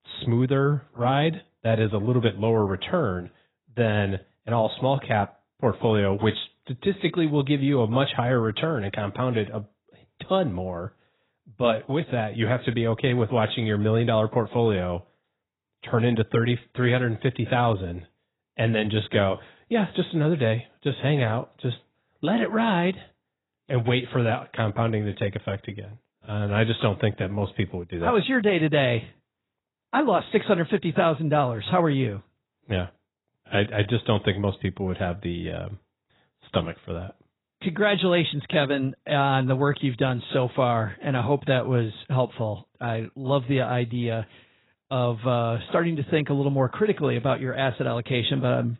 smoother ride that is a little bit lower return than an all small cap, Portfolio, which statistically will give you a much higher return and compounded a ton more, but with that you have to be okay with watching your million dollar portfolio turn into thirty three hundred fifty thousand, and then just go, yeah, just another day, just hang out, just let it ride, and wait for that compounding to take effect again. And I just don't think that most people would do that. How was your day today? I lost six hundred fifty thousand dollars. How are you? Yeah. I, I just don't think most people would have the uh, stomach for that congratulations kevin uh, on the work you've done so far and i hope that was helpful i love the idea of uh, starting to think a little more critically about your asset allocation but i'm